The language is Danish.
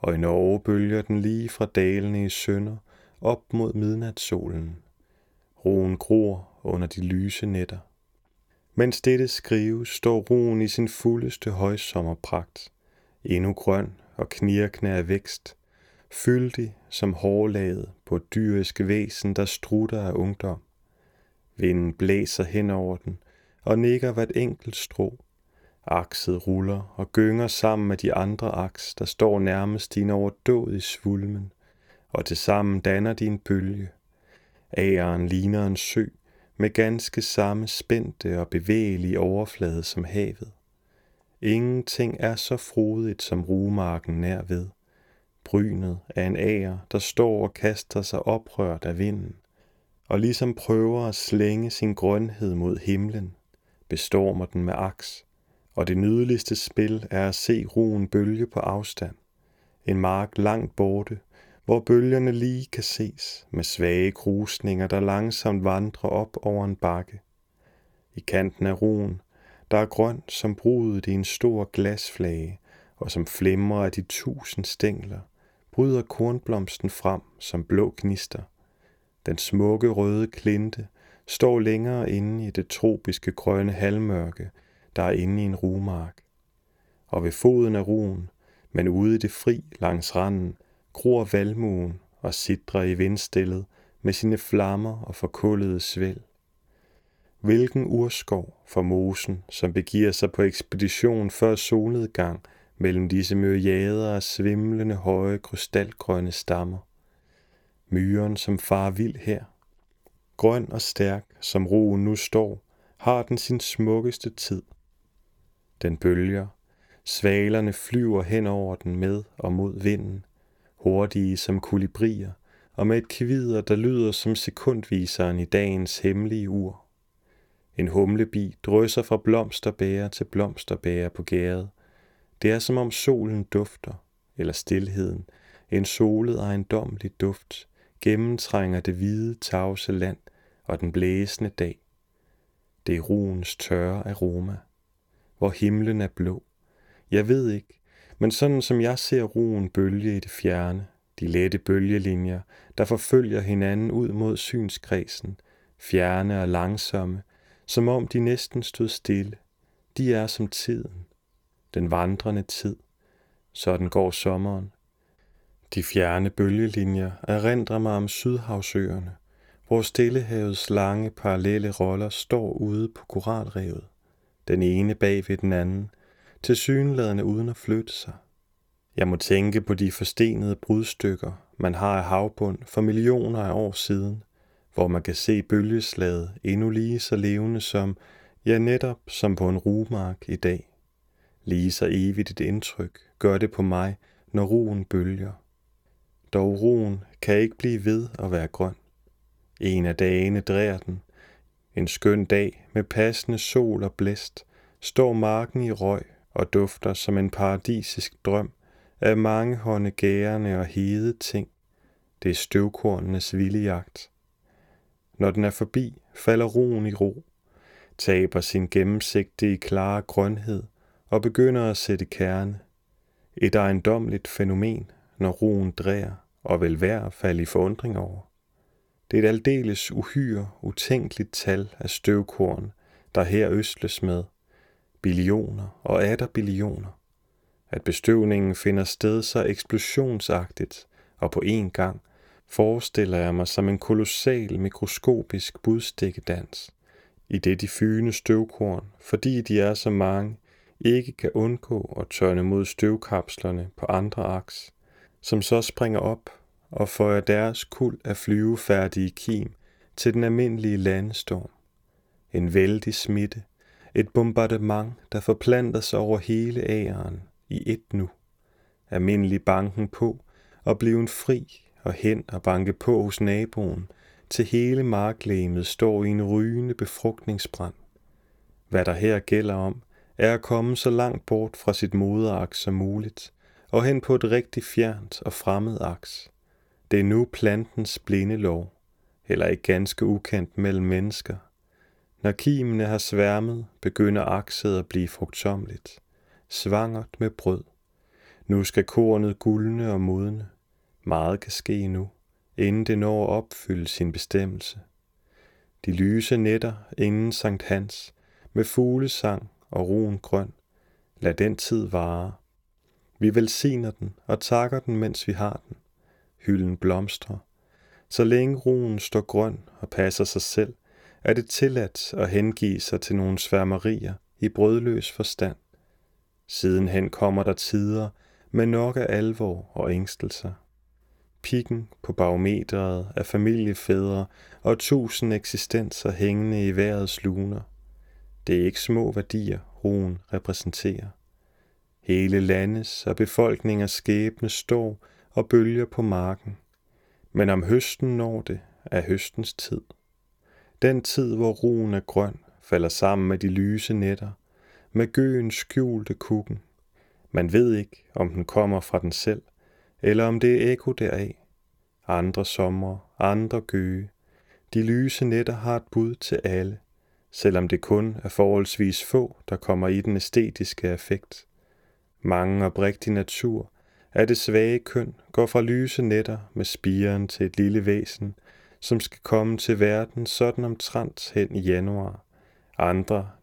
og i Norge bølger den lige fra dalene i sønder op mod midnatssolen. Ruen gror under de lyse nætter. Mens dette skrives, står roen i sin fuldeste højsommerpragt, endnu grøn og knirkende af vækst, fyldig som hårlaget på et væsen, der strutter af ungdom. Vinden blæser hen over den og nikker hvert enkelt strå. Akset ruller og gynger sammen med de andre aks, der står nærmest din overdåd i svulmen, og til sammen danner din bølge. Æren ligner en sø med ganske samme spændte og bevægelige overflade som havet. Ingenting er så frodigt som rumarken nærved. Brynet er en ære, der står og kaster sig oprørt af vinden, og ligesom prøver at slænge sin grønhed mod himlen, bestormer den med aks, og det nydeligste spil er at se roen bølge på afstand. En mark langt borte, hvor bølgerne lige kan ses med svage krusninger, der langsomt vandrer op over en bakke. I kanten af roen, der er grønt som brudet i en stor glasflage, og som flimrer af de tusind stængler, bryder kornblomsten frem som blå gnister. Den smukke røde klinte står længere inde i det tropiske grønne halvmørke, der er inde i en rumark. Og ved foden af runen, men ude i det fri langs randen, gror valmuen og sidrer i vindstillet med sine flammer og forkullede svæl. Hvilken urskov for mosen, som begiver sig på ekspedition før solnedgang mellem disse myriader af svimlende høje krystalgrønne stammer. Myren som far vild her. Grøn og stærk, som roen nu står, har den sin smukkeste tid. Den bølger. Svalerne flyver hen over den med og mod vinden, Hurtige som kulibrier og med et kvider, der lyder som sekundviseren i dagens hemmelige ur. En humlebi drøser fra blomsterbærer til blomsterbærer på gæret. Det er som om solen dufter, eller stillheden. En solet ejendomlig duft gennemtrænger det hvide tavse land og den blæsende dag. Det er ruens tørre aroma. Hvor himlen er blå. Jeg ved ikke. Men sådan som jeg ser roen bølge i det fjerne, de lette bølgelinjer, der forfølger hinanden ud mod synskredsen, fjerne og langsomme, som om de næsten stod stille, de er som tiden, den vandrende tid, sådan går sommeren. De fjerne bølgelinjer erindrer mig om sydhavsøerne, hvor stillehavets lange parallelle roller står ude på koralrevet, den ene bag ved den anden, til syneladende uden at flytte sig. Jeg må tænke på de forstenede brudstykker, man har af havbund for millioner af år siden, hvor man kan se bølgeslaget endnu lige så levende som, ja netop som på en rumark i dag. Lige så evigt et indtryk gør det på mig, når roen bølger. Dog roen kan ikke blive ved at være grøn. En af dagene dræer den. En skøn dag med passende sol og blæst står marken i røg og dufter som en paradisisk drøm af mange hånde og hede ting. Det er støvkornenes vilde jagt. Når den er forbi, falder roen i ro, taber sin gennemsigtige klare grønhed og begynder at sætte kerne. Et ejendomligt fænomen, når roen dræer og velvær falder i forundring over. Det er et aldeles uhyre, utænkeligt tal af støvkorn, der her østles med, billioner og atter billioner, at bestøvningen finder sted så eksplosionsagtigt, og på en gang forestiller jeg mig som en kolossal mikroskopisk budstikkedans, i det de fyne støvkorn, fordi de er så mange, ikke kan undgå at tørne mod støvkapslerne på andre aks, som så springer op og fører deres kul af flyvefærdige kim til den almindelige landestorm. En vældig smitte et bombardement, der forplanter sig over hele æren i et nu. Almindelig banken på og blive en fri og hen og banke på hos naboen, til hele marklæmet står i en rygende befrugtningsbrand. Hvad der her gælder om, er at komme så langt bort fra sit moderaks som muligt, og hen på et rigtig fjernt og fremmed aks. Det er nu plantens blinde lov, eller i ganske ukendt mellem mennesker, når kimene har sværmet, begynder akset at blive frugtsomligt, svangert med brød. Nu skal kornet guldne og modne. Meget kan ske nu, inden det når at opfylde sin bestemmelse. De lyse nætter inden Sankt Hans, med fuglesang og roen grøn. Lad den tid vare. Vi velsigner den og takker den, mens vi har den. Hylden blomstrer. Så længe roen står grøn og passer sig selv, er det tilladt at hengive sig til nogle sværmerier i brødløs forstand? Sidenhen kommer der tider med nok af alvor og ængstelser. Pikken på barometret af familiefædre og tusind eksistenser hængende i vejrets luner. Det er ikke små værdier, roen repræsenterer. Hele landes og befolkningers skæbne står og bølger på marken, men om høsten når det er høstens tid. Den tid, hvor ruen er grøn, falder sammen med de lyse nætter, med gøens skjulte kuggen. Man ved ikke, om den kommer fra den selv, eller om det er ekko deraf. Andre sommer, andre gøge. De lyse nætter har et bud til alle, selvom det kun er forholdsvis få, der kommer i den æstetiske effekt. Mange i natur er det svage køn, går fra lyse nætter med spiren til et lille væsen, som skal komme til verden sådan omtrent hen i januar. Andre,